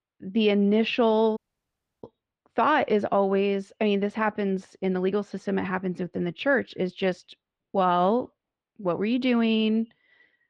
the initial Thought is always, I mean, this happens in the legal system, it happens within the church. Is just, well, what were you doing?